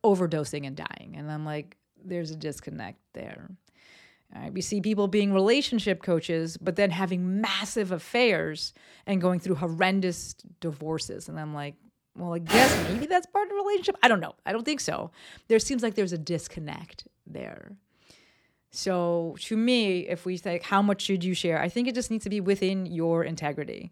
overdosing and dying and i'm like there's a disconnect there we see people being relationship coaches, but then having massive affairs and going through horrendous divorces. And I'm like, well, I guess maybe that's part of the relationship. I don't know. I don't think so. There seems like there's a disconnect there. So, to me, if we say, how much should you share? I think it just needs to be within your integrity.